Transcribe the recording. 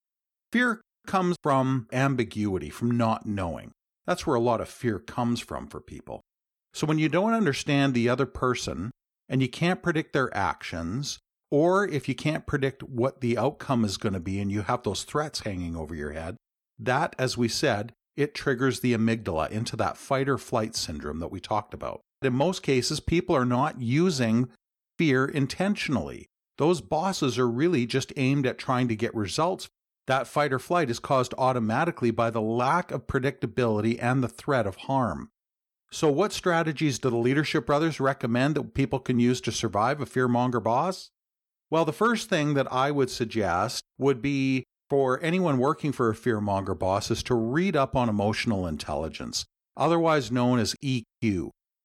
fear comes from ambiguity from not knowing that's where a lot of fear comes from for people so when you don't understand the other person and you can't predict their actions or if you can't predict what the outcome is going to be and you have those threats hanging over your head that, as we said, it triggers the amygdala into that fight or flight syndrome that we talked about, in most cases, people are not using fear intentionally. Those bosses are really just aimed at trying to get results. that fight or flight is caused automatically by the lack of predictability and the threat of harm. So what strategies do the leadership brothers recommend that people can use to survive a fearmonger boss? Well, the first thing that I would suggest would be for anyone working for a fearmonger boss is to read up on emotional intelligence otherwise known as EQ